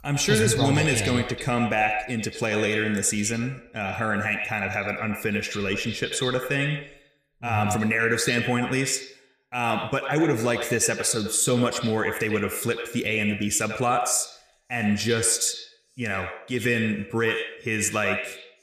i'm sure this woman is going to come back into play later in the season uh, her and hank kind of have an unfinished relationship sort of thing mm-hmm. um, from a narrative standpoint at least um, but i would have liked this episode so much more if they would have flipped the a and the b subplots and just you know given brit his like